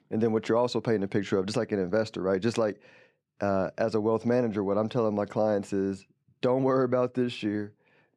And then what you're also painting a picture of, just like an investor, right? Just like uh, as a wealth manager, what I'm telling my clients is, "Don't worry about this year.